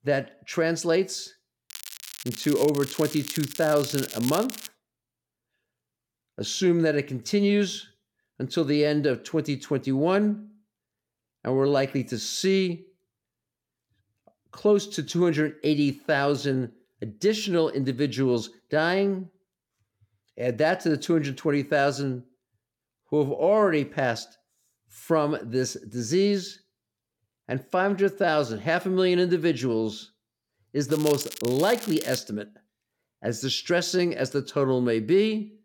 that translates into over 22,000 a month. Assume that it continues until the end of 2021, and we're likely to see close to 280,000 additional individuals dying. Add that to the 220,000 who have already passed. From this disease, and 500,000, half a million individuals is the most likely estimate, as distressing as the total may be,